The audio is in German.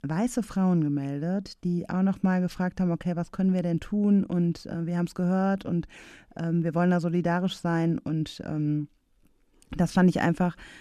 weiße Frauen gemeldet, die auch nochmal gefragt haben, okay, was können wir denn tun? Und äh, wir haben es gehört und äh, wir wollen da solidarisch sein. Und ähm, das fand ich einfach